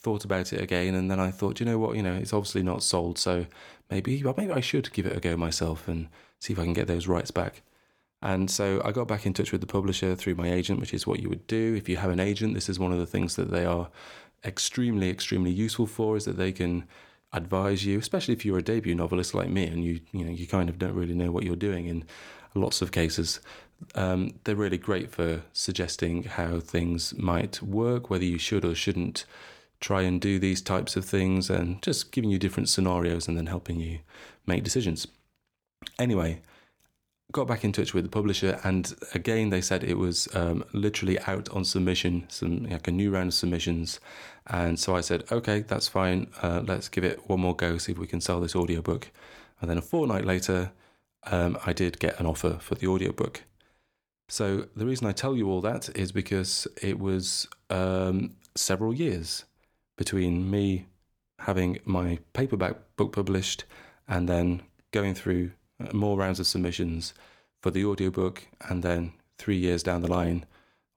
thought about it again and then i thought you know what you know it's obviously not sold so maybe well maybe i should give it a go myself and see if i can get those rights back and so i got back in touch with the publisher through my agent which is what you would do if you have an agent this is one of the things that they are extremely extremely useful for is that they can Advise you, especially if you're a debut novelist like me, and you you know you kind of don't really know what you're doing. In lots of cases, um, they're really great for suggesting how things might work, whether you should or shouldn't try and do these types of things, and just giving you different scenarios and then helping you make decisions. Anyway. Got back in touch with the publisher, and again, they said it was um, literally out on submission, some like a new round of submissions. And so I said, okay, that's fine. Uh, let's give it one more go, see if we can sell this audiobook. And then a fortnight later, um, I did get an offer for the audiobook. So the reason I tell you all that is because it was um, several years between me having my paperback book published and then going through more rounds of submissions for the audiobook, and then three years down the line,